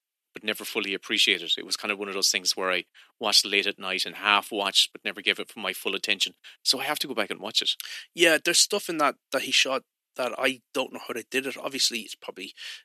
but never fully appreciated it. It was kind of one of those things where I watched late at night and half watched, but never gave it my full attention. So I have to go back and watch it. Yeah, there's stuff in that that he shot that I don't know how they did it. Obviously, it's probably